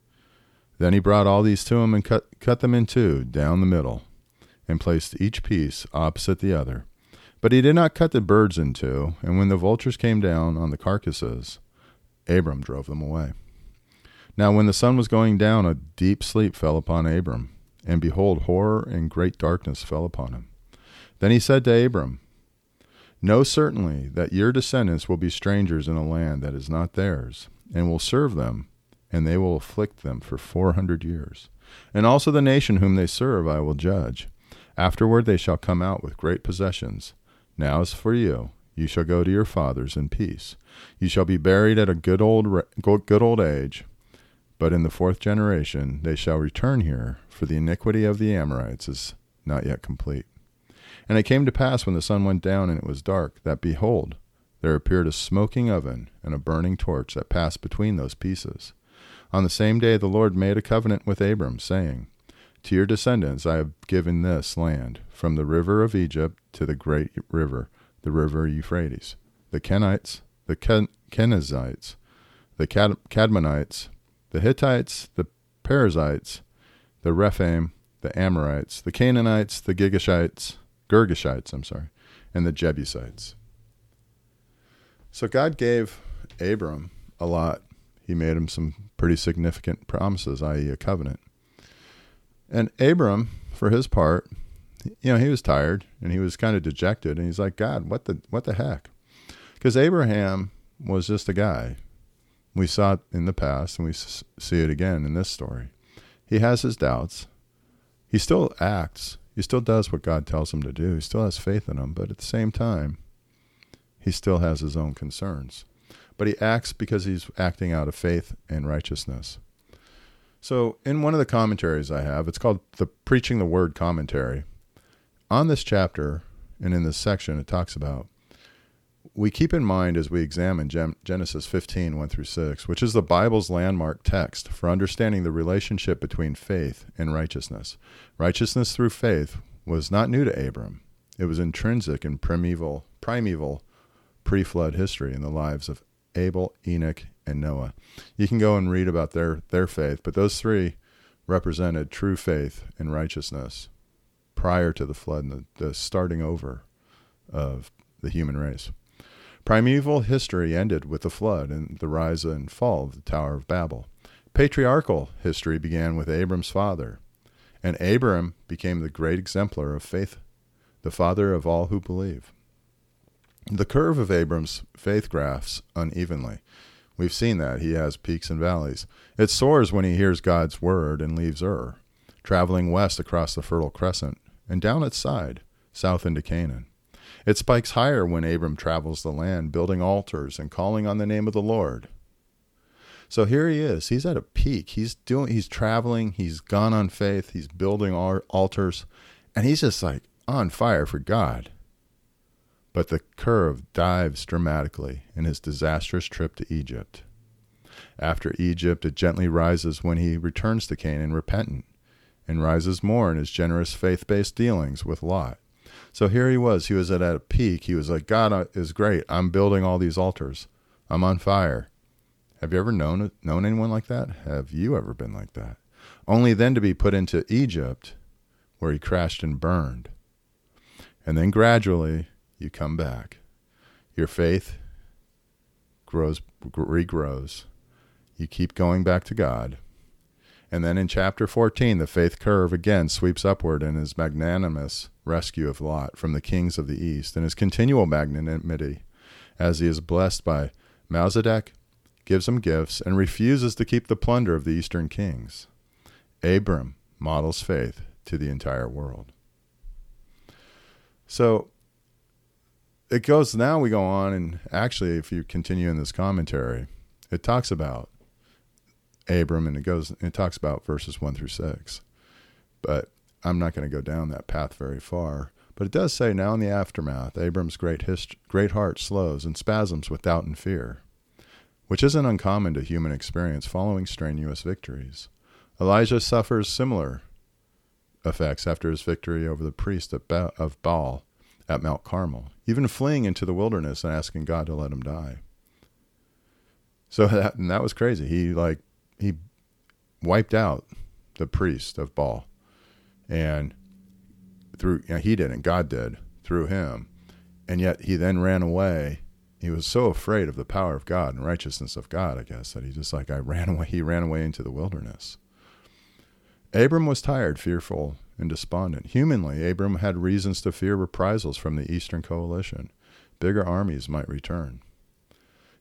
Then he brought all these to him and cut, cut them in two down the middle. And placed each piece opposite the other. But he did not cut the birds in two, and when the vultures came down on the carcasses, Abram drove them away. Now, when the sun was going down, a deep sleep fell upon Abram, and behold, horror and great darkness fell upon him. Then he said to Abram, Know certainly that your descendants will be strangers in a land that is not theirs, and will serve them, and they will afflict them for four hundred years. And also the nation whom they serve I will judge. Afterward, they shall come out with great possessions. Now as for you; you shall go to your fathers in peace. You shall be buried at a good old good old age. But in the fourth generation, they shall return here, for the iniquity of the Amorites is not yet complete. And it came to pass, when the sun went down and it was dark, that behold, there appeared a smoking oven and a burning torch that passed between those pieces. On the same day, the Lord made a covenant with Abram, saying. To your descendants, I have given this land from the river of Egypt to the great river, the river Euphrates the Kenites, the Ken- Kenizzites, the Cadmonites, Kad- the Hittites, the Perizzites, the Rephaim, the Amorites, the Canaanites, the Gergashites—I'm sorry and the Jebusites. So God gave Abram a lot. He made him some pretty significant promises, i.e., a covenant. And Abram, for his part, you know, he was tired and he was kind of dejected. And he's like, God, what the, what the heck? Because Abraham was just a guy. We saw it in the past and we s- see it again in this story. He has his doubts. He still acts, he still does what God tells him to do. He still has faith in him. But at the same time, he still has his own concerns. But he acts because he's acting out of faith and righteousness so in one of the commentaries i have it's called the preaching the word commentary on this chapter and in this section it talks about we keep in mind as we examine Gem- genesis 15 1 through 6 which is the bible's landmark text for understanding the relationship between faith and righteousness righteousness through faith was not new to abram it was intrinsic in primeval, primeval pre-flood history in the lives of abel enoch and Noah. You can go and read about their their faith, but those three represented true faith and righteousness prior to the flood and the, the starting over of the human race. Primeval history ended with the flood and the rise and fall of the Tower of Babel. Patriarchal history began with Abram's father, and Abram became the great exemplar of faith, the father of all who believe. The curve of Abram's faith graphs unevenly we've seen that he has peaks and valleys it soars when he hears god's word and leaves ur traveling west across the fertile crescent and down its side south into canaan it spikes higher when abram travels the land building altars and calling on the name of the lord. so here he is he's at a peak he's doing he's traveling he's gone on faith he's building our altars and he's just like on fire for god. But the curve dives dramatically in his disastrous trip to Egypt. After Egypt, it gently rises when he returns to Canaan, repentant, and rises more in his generous faith based dealings with Lot. So here he was. He was at a peak. He was like, God is great. I'm building all these altars. I'm on fire. Have you ever known, known anyone like that? Have you ever been like that? Only then to be put into Egypt, where he crashed and burned. And then gradually, you come back. Your faith grows regrows. You keep going back to God. And then in chapter fourteen, the faith curve again sweeps upward in his magnanimous rescue of Lot from the kings of the East and his continual magnanimity as he is blessed by Mauzedek, gives him gifts, and refuses to keep the plunder of the Eastern kings. Abram models faith to the entire world. So it goes now we go on and actually if you continue in this commentary it talks about abram and it goes it talks about verses 1 through 6 but i'm not going to go down that path very far but it does say now in the aftermath abram's great, hist- great heart slows and spasms with doubt and fear which isn't uncommon to human experience following strenuous victories elijah suffers similar effects after his victory over the priest of, ba- of baal. At Mount Carmel, even fleeing into the wilderness and asking God to let him die. So that and that was crazy. He like he wiped out the priest of Baal. And through yeah, he did and God did through him. And yet he then ran away. He was so afraid of the power of God and righteousness of God, I guess, that he just like, I ran away. He ran away into the wilderness. Abram was tired, fearful. And despondent. Humanly, Abram had reasons to fear reprisals from the Eastern Coalition. Bigger armies might return.